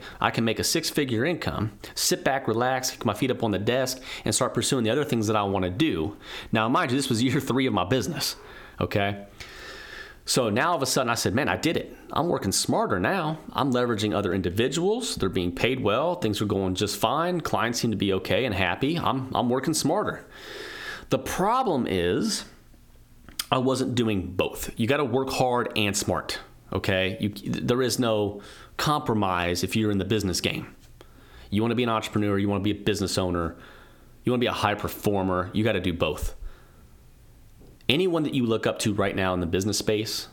I can make a six figure income, sit back, relax, kick my feet up on the desk, and start pursuing the other things that I want to do. Now mind you, this was year three of my business. Okay, so now all of a sudden I said, man, I did it. I'm working smarter now. I'm leveraging other individuals. They're being paid well. Things are going just fine. Clients seem to be okay and happy. I'm, I'm working smarter. The problem is. I wasn't doing both. You got to work hard and smart. Okay, you, there is no compromise if you're in the business game. You want to be an entrepreneur. You want to be a business owner. You want to be a high performer. You got to do both. Anyone that you look up to right now in the business space,